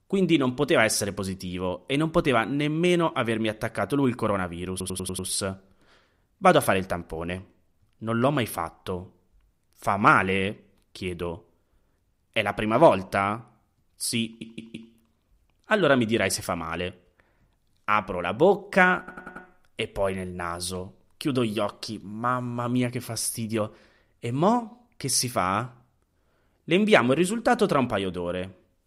quindi non poteva essere positivo e non poteva nemmeno avermi attaccato lui il coronavirus. Vado a fare il tampone. Non l'ho mai fatto. Fa male? chiedo. È la prima volta? Sì. Allora mi dirai se fa male. Apro la bocca e poi nel naso. Chiudo gli occhi. Mamma mia, che fastidio. E mo', che si fa? Le inviamo il risultato tra un paio d'ore.